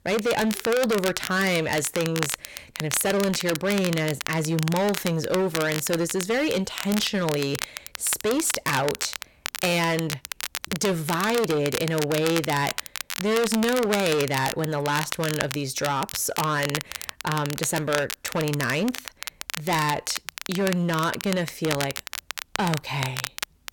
right? They unfold over time as things kind of settle into your brain as as you mull things over. And so this is very intentionally spaced out and divided in a way that there's no way that when the last one of these drops on um, December 29th that you're not gonna feel like okay,